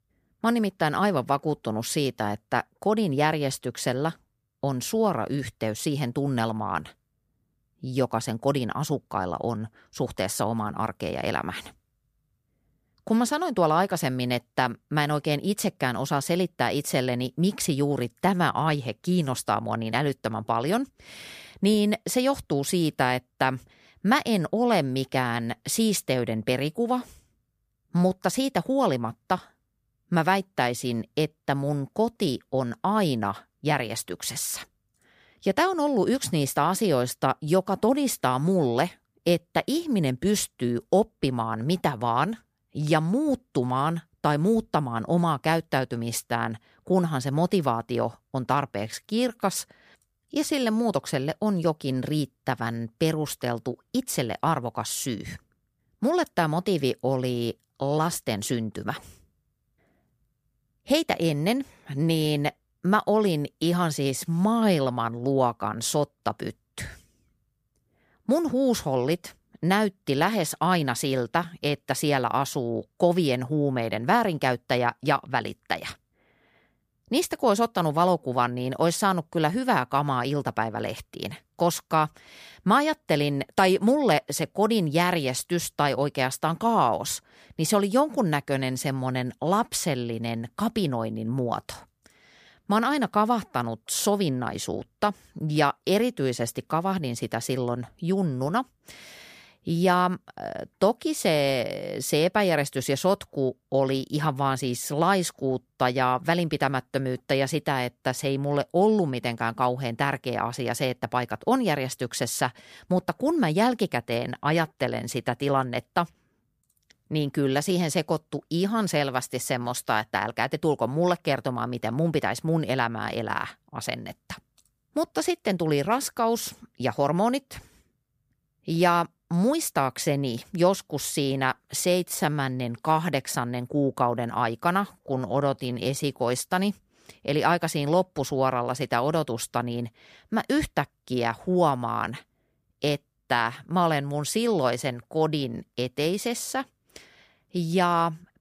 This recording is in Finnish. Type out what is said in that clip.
Mä oon nimittäin aivan vakuuttunut siitä, että kodin järjestyksellä on suora yhteys siihen tunnelmaan, joka sen kodin asukkailla on suhteessa omaan arkeen ja elämään. Kun mä sanoin tuolla aikaisemmin, että mä en oikein itsekään osaa selittää itselleni, miksi juuri tämä aihe kiinnostaa mua niin älyttömän paljon, niin se johtuu siitä, että mä en ole mikään siisteyden perikuva, mutta siitä huolimatta mä väittäisin, että mun koti on aina järjestyksessä. Ja tämä on ollut yksi niistä asioista, joka todistaa mulle, että ihminen pystyy oppimaan mitä vaan, ja muuttumaan tai muuttamaan omaa käyttäytymistään, kunhan se motivaatio on tarpeeksi kirkas, ja sille muutokselle on jokin riittävän perusteltu itselle arvokas syy. Mulle tämä motiivi oli lasten syntymä. Heitä ennen, niin mä olin ihan siis maailmanluokan sottapytty. Mun huushollit, näytti lähes aina siltä, että siellä asuu kovien huumeiden väärinkäyttäjä ja välittäjä. Niistä kun olisi ottanut valokuvan, niin olisi saanut kyllä hyvää kamaa iltapäivälehtiin, koska mä ajattelin, tai mulle se kodin järjestys tai oikeastaan kaos, niin se oli jonkunnäköinen semmoinen lapsellinen kapinoinnin muoto. Mä oon aina kavahtanut sovinnaisuutta ja erityisesti kavahdin sitä silloin junnuna. Ja toki se, se epäjärjestys ja sotku oli ihan vaan siis laiskuutta ja välinpitämättömyyttä ja sitä, että se ei mulle ollut mitenkään kauhean tärkeä asia se, että paikat on järjestyksessä, mutta kun mä jälkikäteen ajattelen sitä tilannetta, niin kyllä siihen sekottu ihan selvästi semmoista, että älkää te tulko mulle kertomaan, miten mun pitäisi mun elämää elää asennetta. Mutta sitten tuli raskaus ja hormonit ja Muistaakseni joskus siinä seitsemännen, kahdeksannen kuukauden aikana, kun odotin esikoistani, eli loppu loppusuoralla sitä odotusta, niin mä yhtäkkiä huomaan, että mä olen mun silloisen kodin eteisessä ja